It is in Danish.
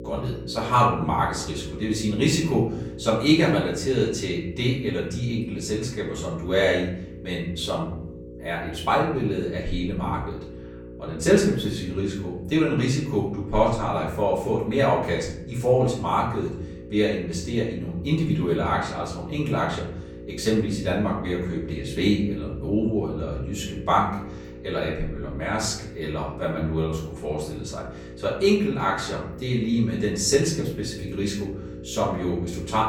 går ned. Så har du en markedsrisiko. Det vil sige en risiko, som ikke er relateret til det eller de enkelte selskaber, som du er i, men som er et spejlbillede af hele markedet. Og den selskabsspecifikke risiko, det er jo den risiko, du påtager dig for at få et mere afkast i forhold til markedet ved at investere i nogle individuelle aktier, altså nogle enkelte aktier, eksempelvis i Danmark ved at købe DSV eller Novo eller Jyske Bank eller AP Møller Mærsk eller hvad man nu ellers kunne forestille sig. Så enkel aktier, det er lige med den selskabsspecifikke risiko, som jo, hvis du